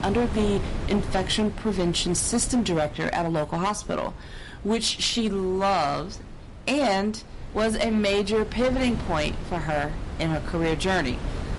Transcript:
under the infection prevention system director at a local hospital, which she loves and was a major pivoting point for her in her career journey.